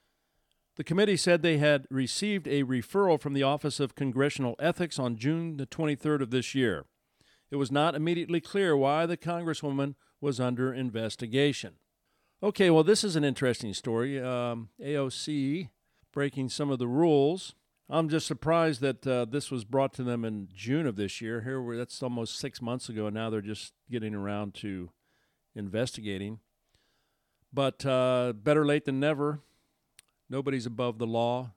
The committee said they had received a referral from the Office of Congressional Ethics on June the 23rd of this year. It was not immediately clear why the Congresswoman was under investigation. Okay, well, this is an interesting story um, AOC breaking some of the rules. I'm just surprised that uh, this was brought to them in June of this year. Here, we're, that's almost six months ago, and now they're just getting around to investigating. But uh, better late than never. Nobody's above the law.